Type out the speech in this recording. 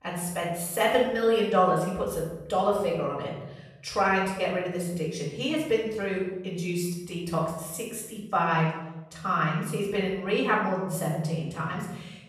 and spent 7 million dollars he puts a dollar figure on it trying to get rid of this addiction he has been through induced detox 65 Times. He's been in rehab more than 17 times.